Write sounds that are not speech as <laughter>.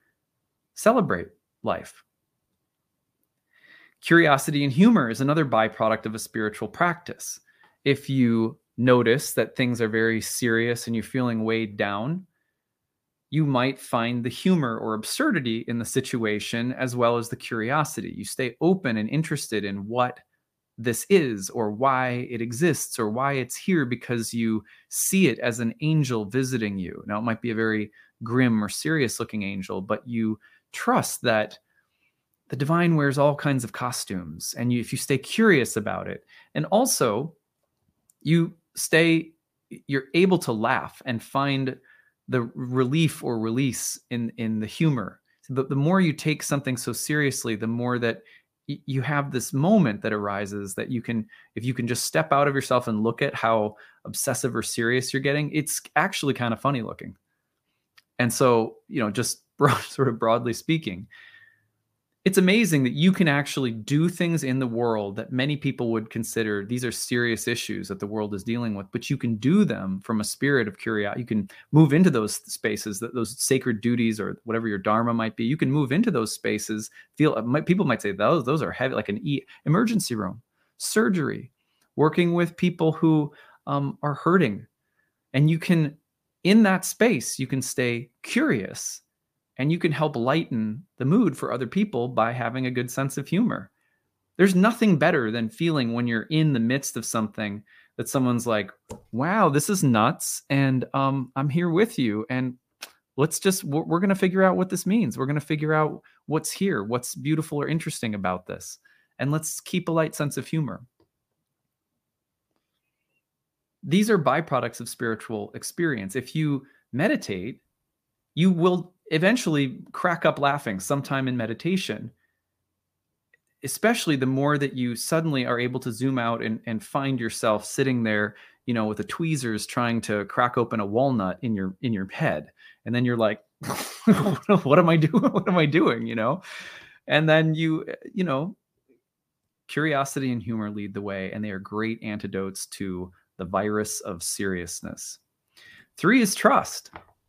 celebrate life Curiosity and humor is another byproduct of a spiritual practice. If you notice that things are very serious and you're feeling weighed down, you might find the humor or absurdity in the situation as well as the curiosity. You stay open and interested in what this is or why it exists or why it's here because you see it as an angel visiting you. Now, it might be a very grim or serious looking angel, but you trust that the divine wears all kinds of costumes and you, if you stay curious about it and also you stay you're able to laugh and find the relief or release in in the humor so the, the more you take something so seriously the more that y- you have this moment that arises that you can if you can just step out of yourself and look at how obsessive or serious you're getting it's actually kind of funny looking and so you know just bro- sort of broadly speaking it's amazing that you can actually do things in the world that many people would consider these are serious issues that the world is dealing with but you can do them from a spirit of curiosity you can move into those spaces that those sacred duties or whatever your Dharma might be you can move into those spaces feel people might say those, those are heavy like an e- emergency room surgery working with people who um, are hurting and you can in that space you can stay curious. And you can help lighten the mood for other people by having a good sense of humor. There's nothing better than feeling when you're in the midst of something that someone's like, wow, this is nuts. And um, I'm here with you. And let's just, we're, we're going to figure out what this means. We're going to figure out what's here, what's beautiful or interesting about this. And let's keep a light sense of humor. These are byproducts of spiritual experience. If you meditate, you will. Eventually crack up laughing sometime in meditation, especially the more that you suddenly are able to zoom out and and find yourself sitting there, you know, with the tweezers trying to crack open a walnut in your in your head. And then you're like, <laughs> What am I doing? What am I doing? You know? And then you, you know, curiosity and humor lead the way, and they are great antidotes to the virus of seriousness. Three is trust.